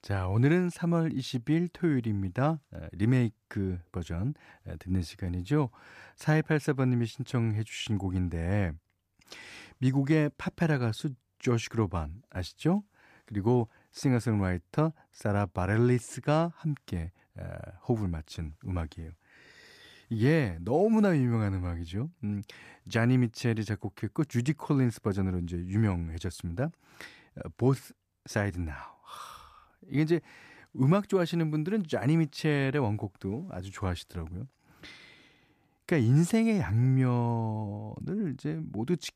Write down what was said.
자, 오늘은 3월 20일 토요일입니다. 리메이크 버전 듣는 시간이죠. 4284번님이 신청해 주신 곡인데, 미국의 파페라 가수 조시그로반, 아시죠? 그리고 싱어송라이터 사라 바렐리스가 함께 호흡을 맞춘 음악이에요. 이게 너무나 유명한 음악이죠. 음, 자니 미첼이 작곡했고, 주디 콜린스 버전으로 이제 유명해졌습니다. Both Side Now. 이게 이제 음악 좋아하시는 분들은 잔이미첼의 원곡도 아주 좋아하시더라고요. 그러니까 인생의 양면을 이제 모두